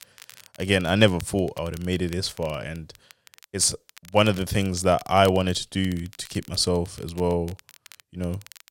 again, I never thought I would have made it this far and it's one of the things that I wanted to do to keep myself as well, you know.